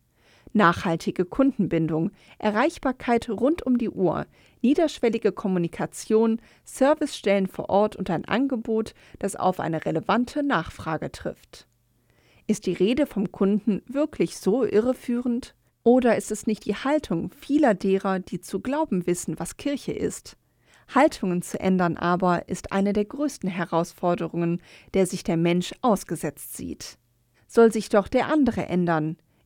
Nachhaltige Kundenbindung, Erreichbarkeit rund um die Uhr, Niederschwellige Kommunikation, Servicestellen vor Ort und ein Angebot, das auf eine relevante Nachfrage trifft. Ist die Rede vom Kunden wirklich so irreführend oder ist es nicht die Haltung vieler derer, die zu glauben wissen, was Kirche ist? Haltungen zu ändern aber ist eine der größten Herausforderungen, der sich der Mensch ausgesetzt sieht. Soll sich doch der andere ändern,